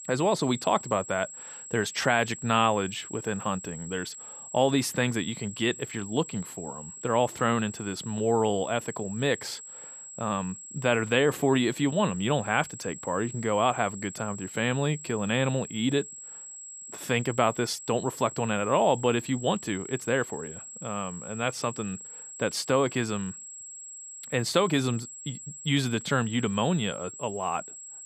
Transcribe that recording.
As well, so we talked about that. There's tragic knowledge within hunting. There's all these things that you can get if you're looking for them. They're all thrown into this moral, ethical mix um, that are there for you if you want them. You don't have to take part. You can go out, have a good time with your family, kill an animal, eat it, think about this, don't reflect on it at all. But if you want to, it's there for you. Um, and that's something that Stoicism. And Stoicism uses the term eudaimonia a, a lot